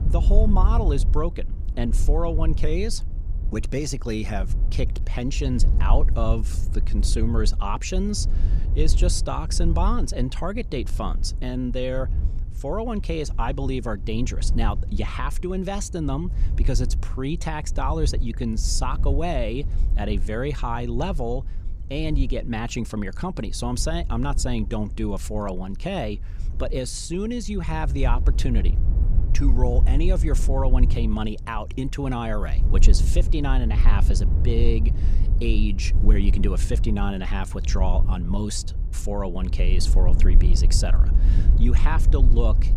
the whole model is broken. And 401ks, which basically have kicked pensions out of the consumer's options, is just stocks and bonds and target date funds. And they're, 401 ks I believe are dangerous. Now you have to invest in them because it's pre-tax dollars that you can sock away at a very high level and you get matching from your company. So I'm saying I'm not saying don't do a 401k, but as soon as you have the opportunity, to roll any of your 401k money out into an IRA, which is 59 and a half, is a big age where you can do a 59 and a half withdrawal on most 401ks, 403bs, etc. Mm-hmm. You have to look